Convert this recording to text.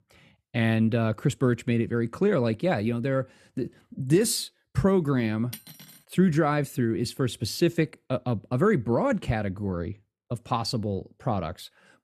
and uh, Chris Birch made it very clear, like yeah, you know there th- this program through Drive Through is for specific a, a, a very broad category of possible products,